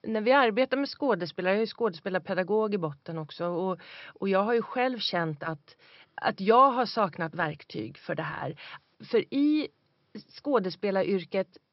När vi arbetar med skådespelare, Jag är skådespelarpedagog i botten också. Och, och jag har ju själv känt att, att jag har saknat verktyg för det här. För I skådespelaryrket